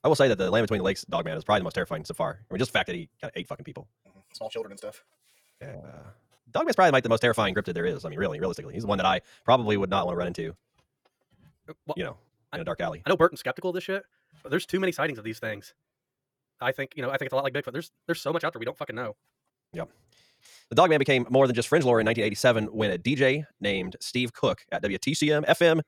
I will say that the land between the lakes, Dog Man, is probably the most terrifying so far. I mean, just the fact that he got eight fucking people, mm-hmm. small children and stuff. Yeah, uh, Dog Man's probably might like, the most terrifying cryptid there is. I mean, really, realistically, he's the one that I probably would not want to run into. Uh, well, you know, I, in a dark alley. I know Burton's skeptical of this shit. But there's too many sightings of these things. I think you know. I think it's a lot like Bigfoot. There's there's so much out there we don't fucking know. Yep. The Dogman became more than just fringe lore in 1987 when a DJ named Steve Cook at WTCM FM